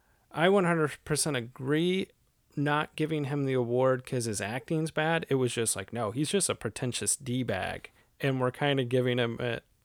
I one hundred percent agree not giving him the award cause his acting's bad. It was just like, no, he's just a pretentious D bag. And we're kind of giving him it